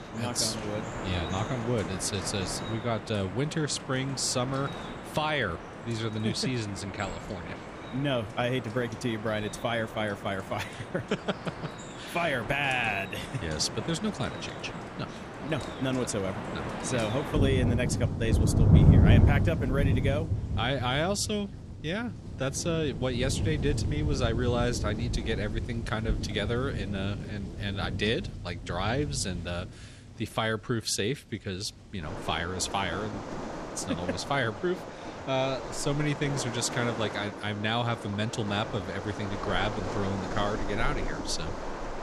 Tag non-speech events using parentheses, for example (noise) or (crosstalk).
knock on wood. Yeah, knock on wood. It's it's, it's we got uh, winter, spring, summer, fire. These are the new seasons (laughs) in California. No, I hate to break it to you, Brian. It's fire, fire, fire, fire, (laughs) fire, bad. (laughs) yes, but there's no climate change. No, no, none no. whatsoever. None. No. So yeah. hopefully, in the next couple of days, we'll still be here. I am packed up and ready to go. I I also yeah that's uh what yesterday did to me was i realized i need to get everything kind of together in uh and and i did like drives and uh the fireproof safe because you know fire is fire and it's not always (laughs) fireproof uh so many things are just kind of like i i now have the mental map of everything to grab and throw in the car to get out of here so